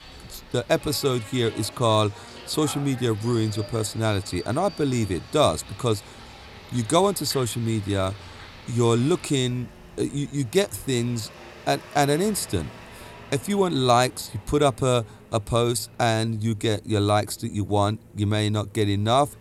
the episode here is called Social Media Ruins Your Personality. And I believe it does because you go onto social media, you're looking, you, you get things at, at an instant. If you want likes, you put up a, a post and you get your likes that you want. You may not get enough,